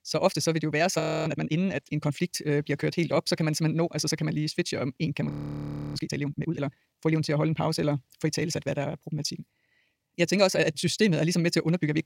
Så ofte så vil det jo være sådan at man inden at en konflikt øh, bliver kørt helt op, så kan man så nå, altså så kan man lige switche om. En kan måske tage eleven med ud eller få eleven til at holde en pause, eller få i tale sat, hvad der er problematikken. Jeg tænker også, at systemet er ligesom med til at underbygge, at vi